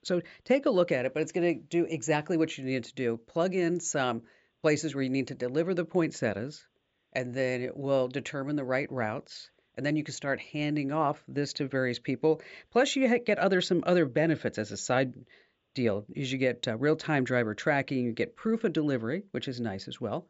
So take a look at it, but it's going to do exactly what you need it to do. Plug in some places where you need to deliver the poinsettias, and then it will determine the right routes, and then you can start handing off this to various people. Plus, you ha- get other some other benefits as a side. Deal is you get uh, real time driver tracking, you get proof of delivery, which is nice as well.